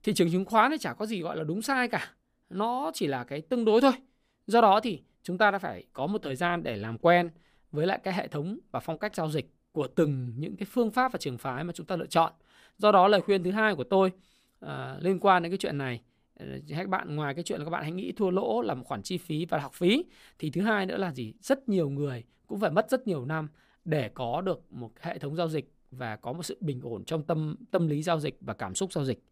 thị trường chứng khoán thì chả có gì gọi là đúng sai cả. Nó chỉ là cái tương đối thôi. Do đó thì chúng ta đã phải có một thời gian để làm quen với lại cái hệ thống và phong cách giao dịch của từng những cái phương pháp và trường phái mà chúng ta lựa chọn do đó lời khuyên thứ hai của tôi uh, liên quan đến cái chuyện này uh, các bạn ngoài cái chuyện là các bạn hãy nghĩ thua lỗ là một khoản chi phí và học phí thì thứ hai nữa là gì rất nhiều người cũng phải mất rất nhiều năm để có được một hệ thống giao dịch và có một sự bình ổn trong tâm tâm lý giao dịch và cảm xúc giao dịch